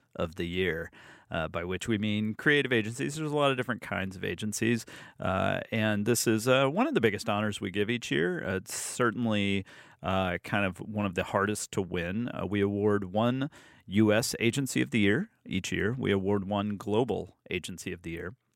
of the Year, uh, by which we mean creative agencies. There's a lot of different kinds of agencies. Uh, and this is uh, one of the biggest honors we give each year. Uh, it's certainly uh, kind of one of the hardest to win. Uh, we award one. US Agency of the Year each year. We award one Global Agency of the Year.